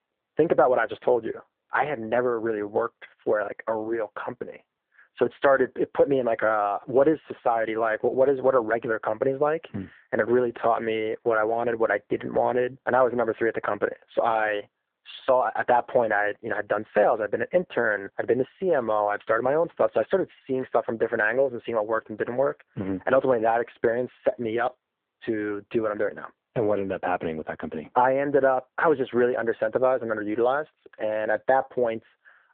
Think about what I just told you. I had never really worked for like a real company. So it started. It put me in like a what is society like? What what is what are regular companies like? Hmm. And it really taught me what I wanted, what I didn't wanted. And I was the number three at the company. So I saw at that point, I had, you know I'd done sales, I'd been an intern, I'd been the CMO, I've started my own stuff. So I started seeing stuff from different angles and seeing what worked and didn't work. Mm-hmm. And ultimately, that experience set me up to do what I'm doing now. And what ended up happening with that company? I ended up. I was just really under and underutilized. And at that point.